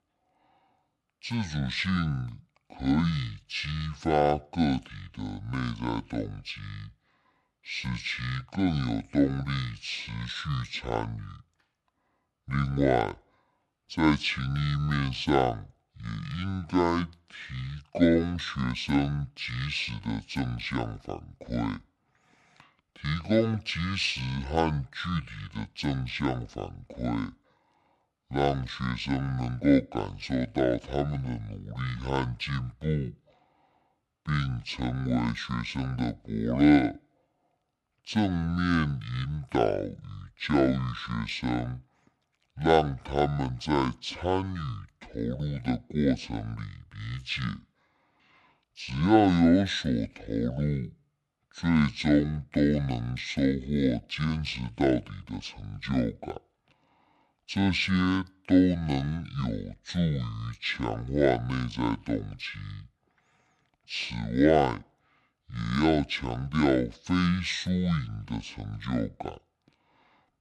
。自主性可以激发个体的内在动机。使其更有动力持续参与。另外，在情意面上，也应该提供学生及时的正向反馈，提供及时和具体的正向反馈，让学生能够感受到他们的努力和进步，并成为学生的伯乐，正面引导与教育学生，让他们在参与投入的过程里理解，只要有所投入，最终都能收获坚持到底的成就感。这些都能有助于强化内在动机。此外，也要强调非输赢的成就感